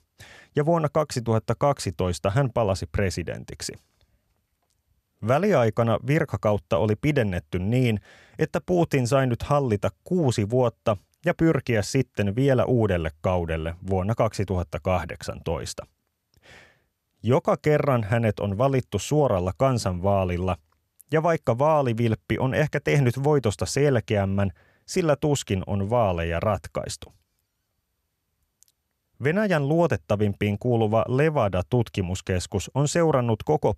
ja vuonna 2012 hän palasi presidentiksi. Väliaikana virkakautta oli pidennetty niin, että Putin sai nyt hallita kuusi vuotta ja pyrkiä sitten vielä uudelle kaudelle vuonna 2018. Joka kerran hänet on valittu suoralla kansanvaalilla, ja vaikka vaalivilppi on ehkä tehnyt voitosta selkeämmän, sillä tuskin on vaaleja ratkaistu. Venäjän luotettavimpiin kuuluva Levada-tutkimuskeskus on seurannut koko